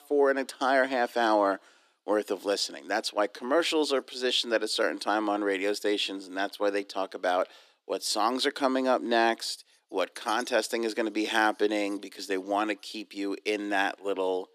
for an entire half hour worth of listening. That's why commercials are positioned at a certain time on radio stations and that's why they talk about what songs are coming up next? What contesting is going to be happening? Because they want to keep you in that little